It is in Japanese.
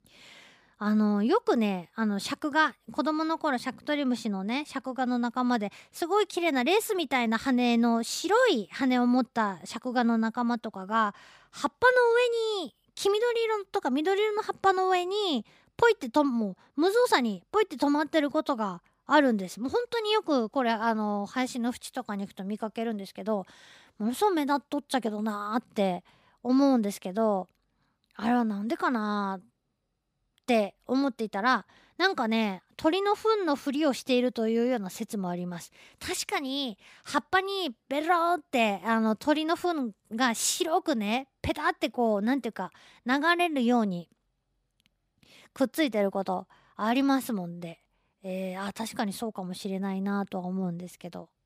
あの、よくね、あの、尺画、子供の頃、尺取り虫のね、尺画の仲間ですごい綺麗なレースみたいな羽の、白い羽を持った尺画の仲間とかが、葉っぱの上に、黄緑色とか緑色の葉っぱの上に、ポイってともう無造作にポイって止まってることがあるんです。もう本当によく、これ、あの、林の淵とかに行くと見かけるんですけど、ものすごい目立っとっちゃけどなーって思うんですけど、あれはなんでかなーって思っていたらなんかね鳥の糞のふりをしているというような説もあります確かに葉っぱにベラーってあの鳥の糞が白くねペタってこうなんていうか流れるようにくっついてることありますもんで、えー、あ確かにそうかもしれないなとは思うんですけど